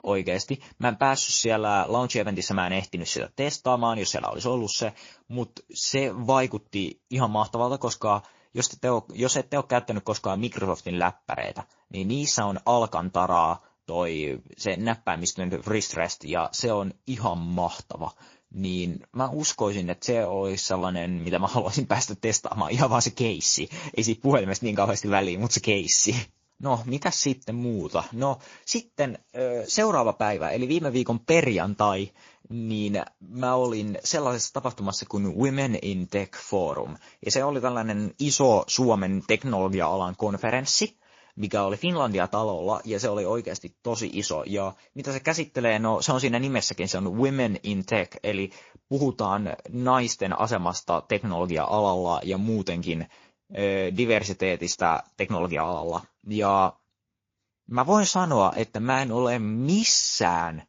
oikeesti. Mä en päässyt siellä launch eventissä, mä en ehtinyt sitä testaamaan, jos siellä olisi ollut se, mutta se vaikutti ihan mahtavalta, koska jos ette, ole, jos, ette ole käyttänyt koskaan Microsoftin läppäreitä, niin niissä on alkantaraa, toi se näppäimistö, FreeStress, ja se on ihan mahtava. Niin mä uskoisin, että se olisi sellainen, mitä mä haluaisin päästä testaamaan. Ihan vaan se keissi. Ei siitä puhelimesta niin kauheasti väliä, mutta se keissi. No, mitä sitten muuta? No, sitten seuraava päivä, eli viime viikon perjantai, niin mä olin sellaisessa tapahtumassa kuin Women in Tech Forum. Ja se oli tällainen iso Suomen teknologia-alan konferenssi, mikä oli Finlandia-talolla, ja se oli oikeasti tosi iso. Ja mitä se käsittelee, no se on siinä nimessäkin, se on Women in Tech, eli puhutaan naisten asemasta teknologia-alalla ja muutenkin diversiteetistä teknologia-alalla. Ja mä voin sanoa, että mä en ole missään